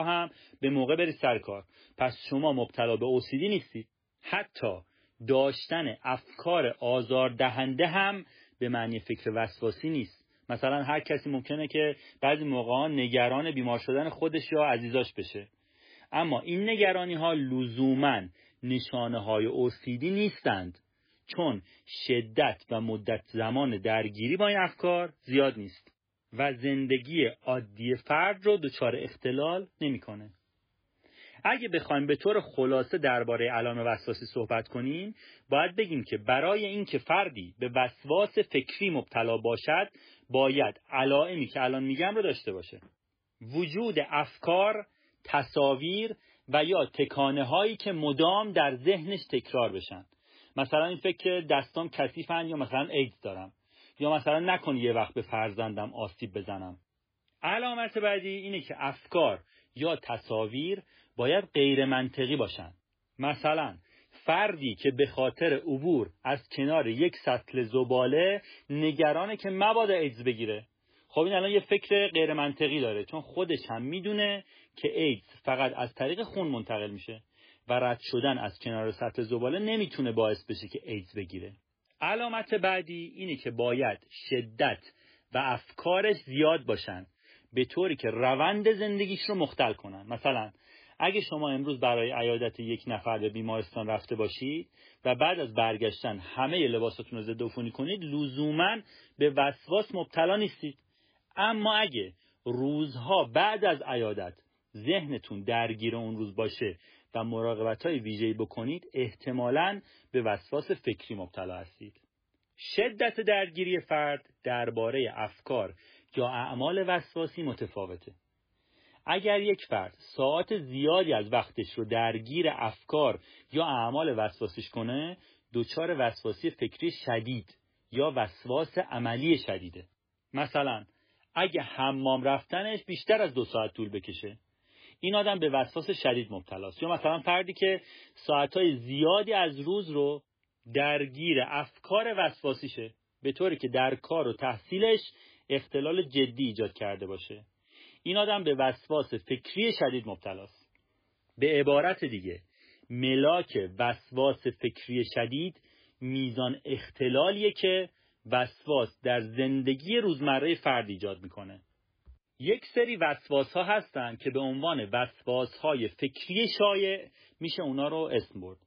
هم به موقع برید سر کار پس شما مبتلا به اوسیدی نیستید حتی داشتن افکار آزار دهنده هم به معنی فکر وسواسی نیست مثلا هر کسی ممکنه که بعضی ها نگران بیمار شدن خودش یا عزیزاش بشه اما این نگرانی ها لزوما نشانه های اوسیدی نیستند چون شدت و مدت زمان درگیری با این افکار زیاد نیست و زندگی عادی فرد رو دچار اختلال نمی کنه. اگه بخوایم به طور خلاصه درباره علائم وسواسی صحبت کنیم، باید بگیم که برای اینکه فردی به وسواس فکری مبتلا باشد، باید علائمی که الان میگم رو داشته باشه. وجود افکار تصاویر و یا تکانه هایی که مدام در ذهنش تکرار بشن مثلا این فکر که دستام کثیفن یا مثلا ایدز دارم یا مثلا نکنی یه وقت به فرزندم آسیب بزنم علامت بعدی اینه که افکار یا تصاویر باید غیر منطقی باشن مثلا فردی که به خاطر عبور از کنار یک سطل زباله نگرانه که مبادا ایدز بگیره خب این الان یه فکر غیر منطقی داره چون خودش هم میدونه که ایدز فقط از طریق خون منتقل میشه و رد شدن از کنار سطح زباله نمیتونه باعث بشه که ایدز بگیره علامت بعدی اینه که باید شدت و افکارش زیاد باشن به طوری که روند زندگیش رو مختل کنن مثلا اگه شما امروز برای عیادت یک نفر به بیمارستان رفته باشید و بعد از برگشتن همه لباساتون رو زدوفونی کنید لزوما به وسواس مبتلا نیستید اما اگه روزها بعد از عیادت ذهنتون درگیر اون روز باشه و مراقبت های بکنید احتمالا به وسواس فکری مبتلا هستید. شدت درگیری فرد درباره افکار یا اعمال وسواسی متفاوته. اگر یک فرد ساعت زیادی از وقتش رو درگیر افکار یا اعمال وسواسیش کنه دچار وسواسی فکری شدید یا وسواس عملی شدیده. مثلا، اگه حمام رفتنش بیشتر از دو ساعت طول بکشه این آدم به وسواس شدید مبتلاست یا مثلا فردی که ساعتهای زیادی از روز رو درگیر افکار وسواسیشه به طوری که در کار و تحصیلش اختلال جدی ایجاد کرده باشه این آدم به وسواس فکری شدید مبتلاست به عبارت دیگه ملاک وسواس فکری شدید میزان اختلالیه که وسواس در زندگی روزمره فرد ایجاد میکنه یک سری وسواس ها هستند که به عنوان وسواس های فکری شایع میشه اونا رو اسم برد